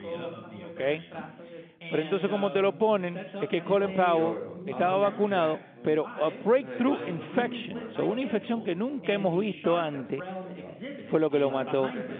¿Ok? Pero entonces, como te lo ponen, es que Colin Powell estaba vacunado, pero a breakthrough infection. So, una infección que nunca hemos visto antes fue lo que lo mató